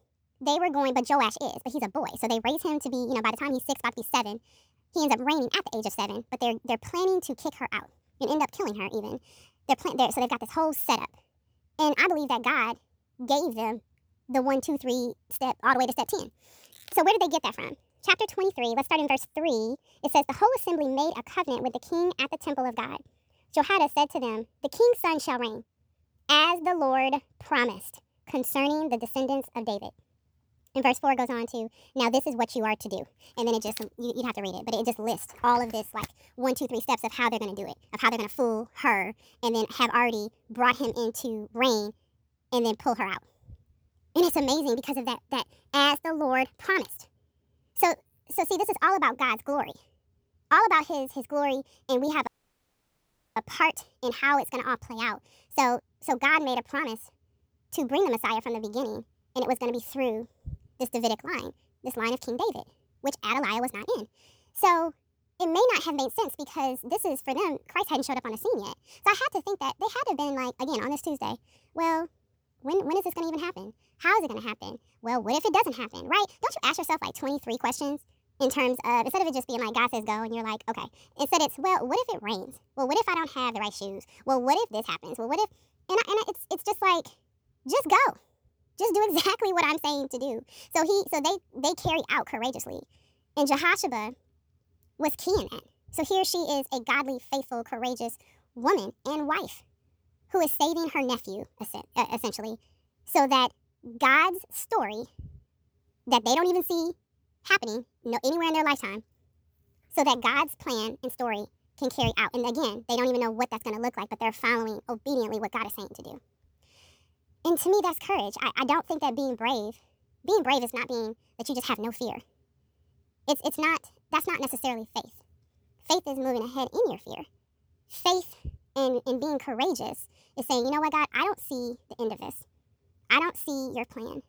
they were going, but Joash is, but he's a boy. So they raise him to be, you know, by the time he's six, about to be seven. He ends up reigning at the age of seven, but they're they're planning to kick her out and end up killing her even. Their Plant there, so they've got this whole setup. And I believe that God gave them the one, two, three step all the way to step 10. So where did they get that from? Chapter 23. Let's start in verse 3. It says, The whole assembly made a covenant with the king at the temple of God. Jehada said to them, The king's son shall reign as the Lord promised. Concerning the descendants of David. And verse four goes on to, now this is what you are to do. And then it just you you'd have to read it, but it just lists all of this like one, two, three steps of how they're gonna do it, of how they're gonna fool her, and then have already brought him into reign and then pull her out. And it's amazing because of that, that as the Lord promised. So so see this is all about god's glory all about his his glory and we have a part in how it's gonna all play out so so god made a promise to bring the messiah from the beginning and it was gonna be through this davidic line this line of king david which adaliah was not in so it may not have made sense because this is for them christ hadn't showed up on a scene yet so I had to think that they had to have been like again on this Tuesday. Well, when when is this going to even happen? How is it going to happen? Well, what if it doesn't happen? Right? Don't you ask yourself like twenty three questions in terms of instead of it just being like God says go and you're like okay, instead it's well what if it rains? Well what if I don't have the right shoes? Well what if this happens? Well what if, and I and I, it's it's just like, just go. Just do exactly what I'm saying to do. So he so they they carry out courageously. And Jehoshaphat was key in that. So here she is a godly, faithful, courageous woman and wife who is saving her nephew essentially, so that God's story that they don't even see happening. No, anywhere in their lifetime, so that God's plan and story can carry out. And again, they don't even know what that's going to look like, but they're following obediently what God is saying to do. And to me, that's courage. I, I don't think that being brave, being brave is not being that you just have no fear. It's it's not that's not necessarily faith. Faith is moving ahead in your fear faith and and being courageous is saying you know what god i don't see the end of this i don't see your plan